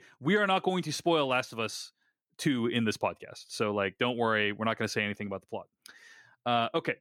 we are not going to spoil Last of Us two in this podcast. So like, don't worry, we're not going to say anything about the plot. Uh, okay.